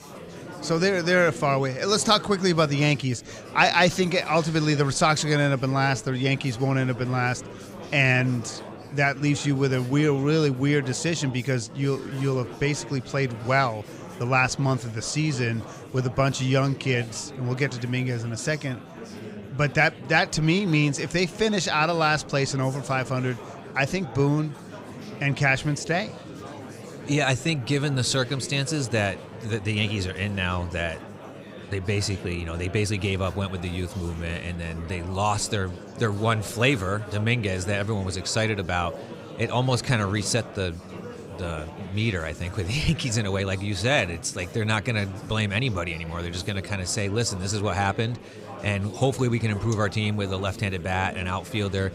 So they're a far away. Let's talk quickly about the Yankees. I, I think ultimately the Sox are going to end up in last. The Yankees won't end up in last. And. That leaves you with a weird, really weird decision because you'll you'll have basically played well the last month of the season with a bunch of young kids, and we'll get to Dominguez in a second. But that that to me means if they finish out of last place in over five hundred, I think Boone and Cashman stay. Yeah, I think given the circumstances that the Yankees are in now, that. They basically, you know, they basically gave up, went with the youth movement, and then they lost their their one flavor, Dominguez, that everyone was excited about. It almost kind of reset the the meter, I think, with the Yankees in a way. Like you said, it's like they're not going to blame anybody anymore. They're just going to kind of say, "Listen, this is what happened," and hopefully, we can improve our team with a left-handed bat and outfielder.